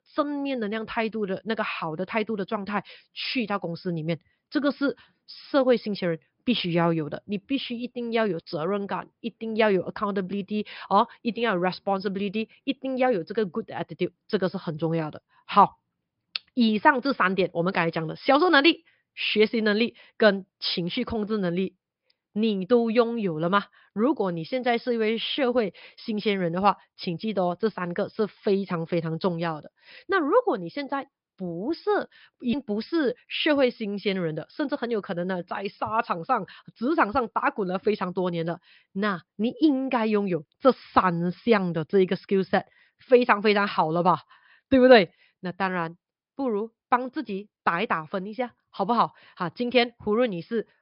正面能量态度的那个好的态度的状态去到公司里面。这个是社会信任。必须要有的，你必须一定要有责任感，一定要有 accountability，哦，一定要有 responsibility，一定要有这个 good attitude，这个是很重要的。好，以上这三点，我们刚才讲的销售能力、学习能力跟情绪控制能力，你都拥有了吗？如果你现在是一位社会新鲜人的话，请记得哦，这三个是非常非常重要的。那如果你现在不是，已经不是社会新鲜人的，甚至很有可能呢，在沙场上、职场上打滚了非常多年的，那你应该拥有这三项的这一个 skill set，非常非常好了吧，对不对？那当然不如帮自己打一打分一下，好不好？哈、啊，今天无论你是